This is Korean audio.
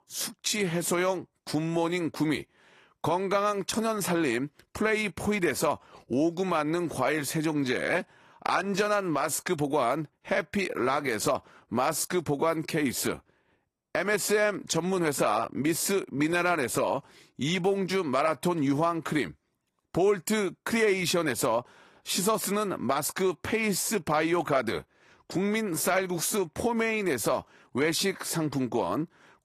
숙취 해소용 굿모닝 구미, 건강한 천연 살림 플레이 포이드에서 오구 맞는 과일 세종제, 안전한 마스크 보관 해피락에서 마스크 보관 케이스. MSM 전문회사 미스 미네랄에서 이봉주 마라톤 유황 크림. 볼트 크리에이션에서 씻어 쓰는 마스크 페이스 바이오 가드. 국민 쌀국수 포메인에서 외식 상품권.